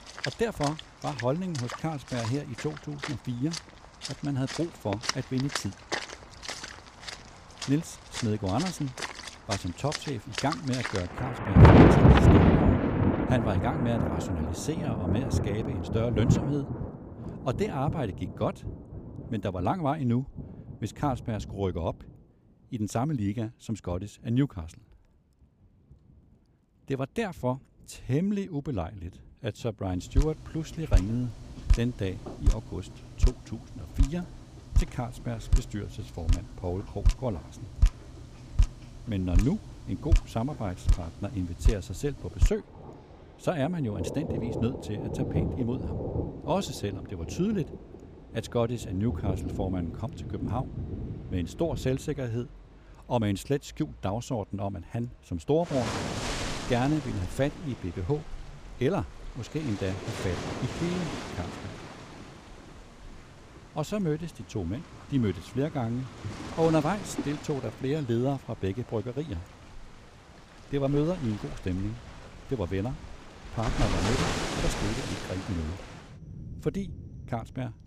og derfor var holdningen hos Carlsberg her i 2004, at man havde brug for at vinde tid. Nils Smedegaard Andersen var som topchef i gang med at gøre Carlsberg finansielt stærkere. Han var i gang med at rationalisere og med at skabe en større lønsomhed. Og det arbejde gik godt, men der var lang vej endnu, hvis Carlsberg skulle rykke op i den samme liga som Scottish af Newcastle. Det var derfor temmelig ubelejligt, at Sir Brian Stewart pludselig ringede den dag i august 2004 til Carlsbergs bestyrelsesformand Paul Krogsgaard Larsen. Men når nu en god samarbejdspartner inviterer sig selv på besøg, så er man jo anstændigvis nødt til at tage pænt imod ham. Også selvom det var tydeligt, at Scottish af Newcastle-formanden kom til København med en stor selvsikkerhed og med en slet skjult dagsorden om, at han som storebror gerne ville have fat i BBH eller måske endda have fat i hele Carlsberg. Og så mødtes de to mænd. De mødtes flere gange, og undervejs deltog der flere ledere fra begge bryggerier. Det var møder i en god stemning. Det var venner, partnere, der mødtes, og der skete ikke rigtig noget. Fordi Carlsberg